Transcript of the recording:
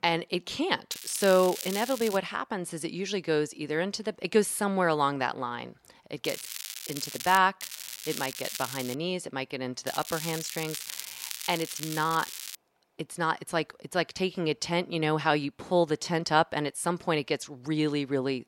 and it can't so inevitably what happens is it usually goes either into the it goes somewhere along that line it gets into the back it might get behind the knees it might get into the upper hamstrings and it's not it's not it's like it's like taking a tent you know how you pull the tent up and at some point it gets really really